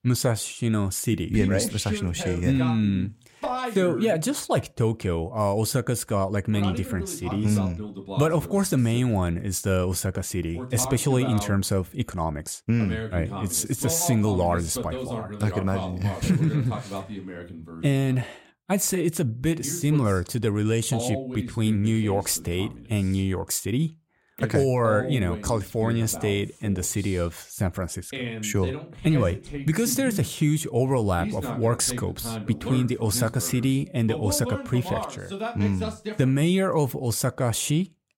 Musashino City. Yeah, right? Musashino Shi. Yeah. Mm. So, yeah, just like Tokyo, uh, Osaka's got like many different cities. Mm. But of course, the main one is the Osaka City, especially in terms of economics. Mm. Right? It's it's the single largest by far. I can imagine. Yeah. and I'd say it's a bit similar to the relationship between New York State and New York City, okay. Or you know, California State and the city of San Francisco. Sure. Anyway, because there's a huge overlap of work scopes between the Osaka City and the Osaka Prefecture, mm. the mayor of Osaka Shi